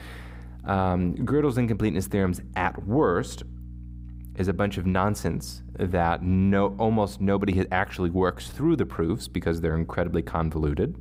Gödel's incompleteness theorems, at worst, is a bunch of nonsense that no, almost nobody had actually works through the proofs because they're incredibly convoluted,